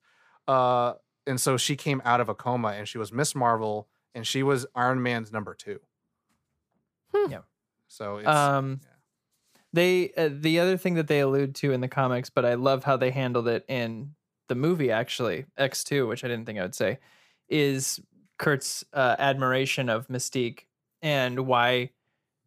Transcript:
Uh, and so she came out of a coma, and she was Miss Marvel, and she was Iron Man's number two. Hmm. Yeah. So it's, um, yeah. they uh, the other thing that they allude to in the comics, but I love how they handled it in. The movie actually X two, which I didn't think I would say, is Kurt's uh, admiration of Mystique and why